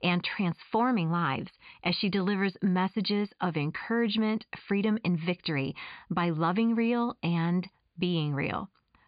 and transforming lives as she delivers messages of encouragement, freedom, and victory by loving real and being real.